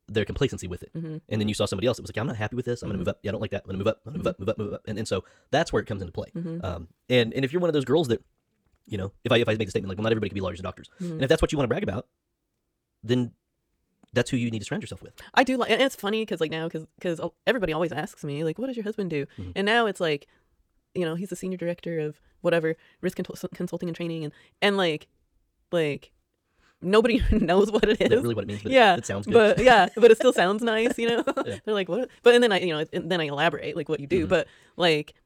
their complacency with it mm-hmm. and then you saw somebody else that was like yeah, i'm not happy with this i'm mm-hmm. gonna move up yeah i don't like that i'm gonna move up I'm gonna mm-hmm. move up move up move up and and so that's where it comes into play mm-hmm. um and and if you're one of those girls that you know if I, if I make the statement like well not everybody could be lawyers and doctors mm-hmm. and if that's what you want to brag about then that's who you need to surround yourself with I do like and it's funny because like now because everybody always asks me like what does your husband do mm-hmm. and now it's like you know he's the senior director of whatever risk conto- consulting and training and and like like. Nobody knows what it is yeah, really what it means, but it, yeah, it sounds good, but yeah, but it still sounds nice, you know yeah. they're like, what but and then I you know and then I elaborate like what you do, mm-hmm. but like,